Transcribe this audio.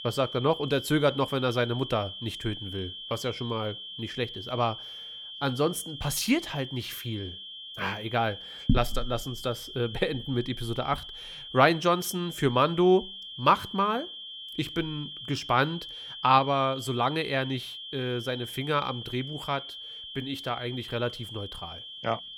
was sagt er noch? Und er zögert noch, wenn er seine Mutter nicht töten will, was ja schon mal nicht schlecht ist. Aber ansonsten passiert halt nicht viel. Ah, egal. Lass, dann, lass uns das äh, beenden mit Episode 8. Ryan Johnson für Mando. Macht mal, ich bin gespannt, aber solange er nicht äh, seine Finger am Drehbuch hat, bin ich da eigentlich relativ neutral. Ja.